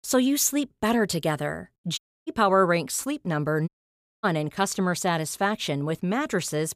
so you sleep better together. JD Power ranks Sleep Number one in customer satisfaction with mattresses